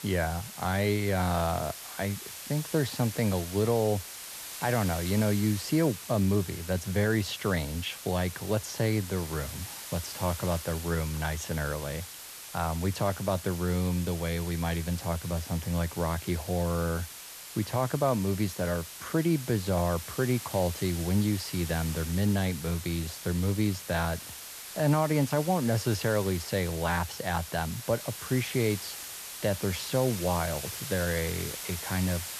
yeah i uh i think there's something a little I don't know. You know, you see a, a movie that's very strange, like let's say The Room. Let's talk about The Room nice and early. Um, we talk about The Room the way we might even talk about something like Rocky Horror. We talk about movies that are pretty bizarre, pretty culty when you see them. They're midnight movies. They're movies that an audience, I won't necessarily say laughs at them, but appreciates that they're so wild. They're a, a kind of